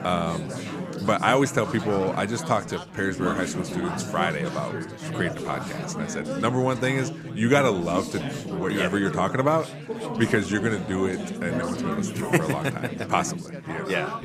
um, but I always tell people. I just talked to Perrysburg High School students Friday about creating a podcast, and I said, number one thing is you got to love to whatever yeah. you're talking about because you're going to do it, and no one's going to listen to it for a long time, possibly. You know? Yeah.